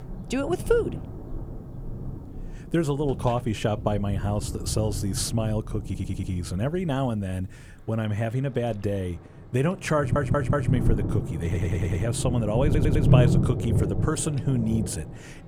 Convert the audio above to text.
Do it with food. There's a little coffee shop by my house that sells these smile cookies. And every now and then, when I'm having a bad day, they don't charge me for the cookie. They have someone that always buys a cookie for the person who needs it.